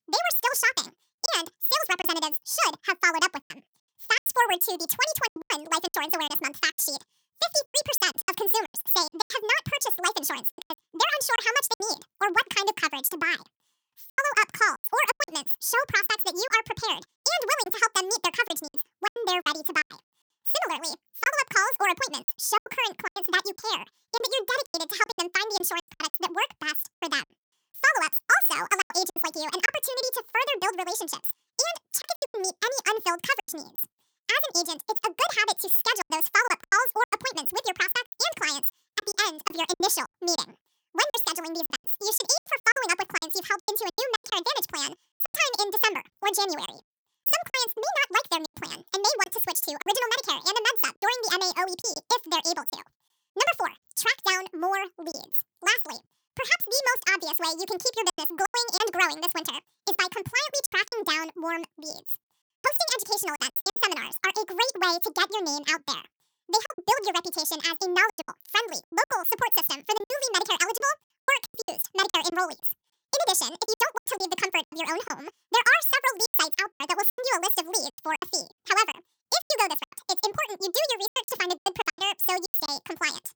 they were still shopping and sales representatives should have followed up with them. Fast forward to the 2021 Life Insurance Awareness Month fact sheet 53% of consumers say they have not purchased life insurance because they're unsure how much they need or what kind of coverage to buy. Follow up calls or appointments show prospects that you are prepared and willing to help them meet their coverage needs when they're ready to buy. Similarly, Follow up calls or appointments show current clients that you care and that you're dedicated to helping them find the insurance products that work best for them. Follow ups also allow agents like you an opportunity to further build relationships and check if you can meet any unfilled coverage needs. As an agent, it's a good habit to schedule those follow up calls or appointments with your prospects and clients at the end of your initial meeting when you're scheduling these events you should aim for following up with clients you've helped into a new medicare advantage plan sometime in december or january some clients may not like their new plan and may want to switch to original medicare and a medsup during the maoep if they're able to number 4 track down more leads lastly Perhaps the most obvious way you can keep your business glowing and growing this winter is by compliantly tracking down warm leads. Hosting educational events and seminars are a great way to get your name out there. They help build your reputation as a knowledgeable, friendly, local support system for the newly Medicare eligible or confused Medicare enrollees. In addition, if you don't want to leave the comfort of your own home, there are several lead sites out there that will send you a list of leads for a fee. However, if you go this route, it's important you do your research to find a good provider so you stay compliant.